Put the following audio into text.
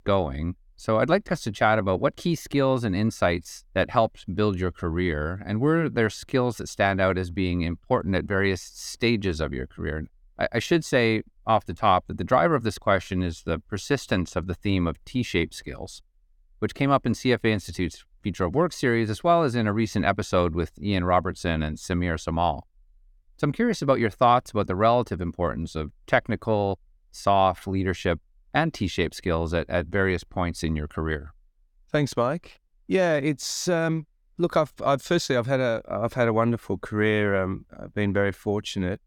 going. So, I'd like us to chat about what key skills and insights that helped build your career, and were there skills that stand out as being important at various stages of your career? I, I should say off the top that the driver of this question is the persistence of the theme of t-shaped skills which came up in cfa institute's feature of work series as well as in a recent episode with ian robertson and Samir samal so i'm curious about your thoughts about the relative importance of technical soft leadership and t-shaped skills at, at various points in your career thanks mike yeah it's um, look i've, I've firstly i've had a i've had a wonderful career um, i've been very fortunate